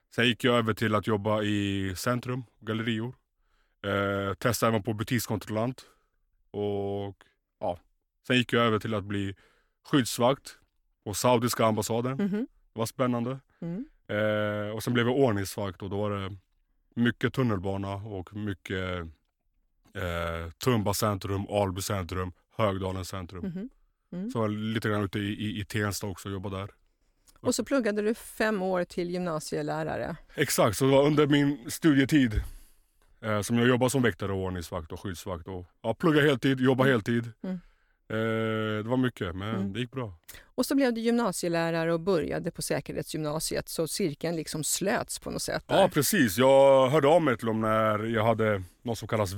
Sen gick jag över till att jobba i centrum, gallerior. Eh, testade man på butikskontrollant och ja. sen gick jag över till att bli skyddsvakt på saudiska ambassaden. Mm-hmm. Det var spännande. Mm. Eh, och sen blev jag ordningsvakt och då var det mycket tunnelbana och mycket eh, Tumba centrum, Albu centrum, Högdalen centrum. Mm-hmm. Mm. Så jag var lite grann ute i, i, i Tensta också, jobbade där. Och, och så pluggade du fem år till gymnasielärare. Exakt, så det var under min studietid som jag jobbar som väktare, och ordningsvakt och skyddsvakt. Och jag pluggade heltid, jobbade heltid. Mm. Det var mycket, men mm. det gick bra. Och så blev du gymnasielärare och började på säkerhetsgymnasiet. Så cirkeln liksom slöts på något sätt. Där. Ja, precis. Jag hörde av mig till dem när jag hade något som kallas